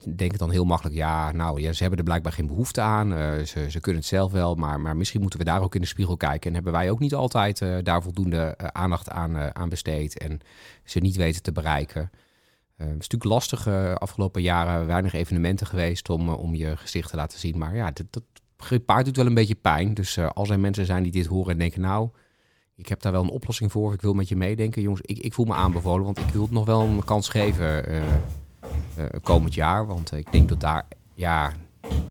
denken dan heel makkelijk, ja, nou, ja, ze hebben er blijkbaar geen behoefte aan. Uh, ze, ze kunnen het zelf wel. Maar, maar misschien moeten we daar ook in de spiegel kijken. En hebben wij ook niet altijd uh, daar voldoende uh, aandacht aan, uh, aan besteed en ze niet weten te bereiken. Uh, het is natuurlijk lastig uh, afgelopen jaren weinig evenementen geweest om, uh, om je gezicht te laten zien. Maar ja, dat, dat het paard doet wel een beetje pijn. Dus uh, als er mensen zijn die dit horen en denken nou, ik heb daar wel een oplossing voor ik wil met je meedenken. Jongens, ik, ik voel me aanbevolen, want ik wil het nog wel een kans geven. Uh, uh, komend jaar. Want uh, ik denk dat daar, ja,